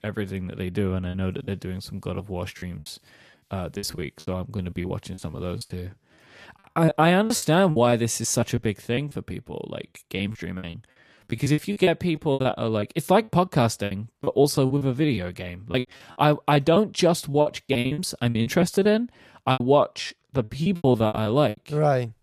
everything that they do, and I know that they're doing some God of War streams uh, this week, so I'm going to be watching some of those too. I, I understand why this is such a big thing for people, like game streaming, because if you get people that are like, it's like podcasting, but also with a video game. Like, I, I don't just watch games I'm interested in, I watch the people that i like right